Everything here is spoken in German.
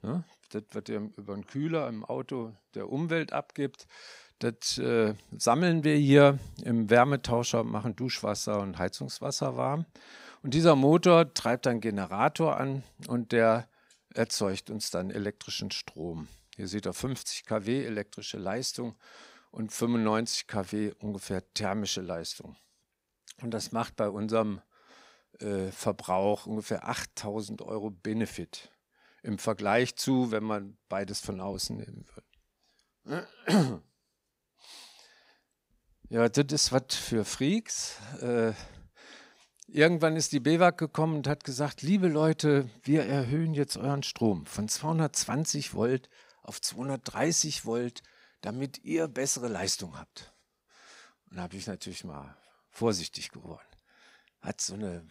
Ne? Das wird ja über einen Kühler im Auto der Umwelt abgibt. Das äh, sammeln wir hier im Wärmetauscher, machen Duschwasser und Heizungswasser warm. Und dieser Motor treibt dann Generator an und der erzeugt uns dann elektrischen Strom. Hier seht ihr 50 kW elektrische Leistung und 95 kW ungefähr thermische Leistung. Und das macht bei unserem äh, Verbrauch ungefähr 8000 Euro Benefit im Vergleich zu, wenn man beides von außen nehmen würde. Ja, das ist was für Freaks. Äh, irgendwann ist die BWAC gekommen und hat gesagt: Liebe Leute, wir erhöhen jetzt euren Strom von 220 Volt auf 230 Volt, damit ihr bessere Leistung habt. Und da habe ich natürlich mal vorsichtig geworden. Hat so eine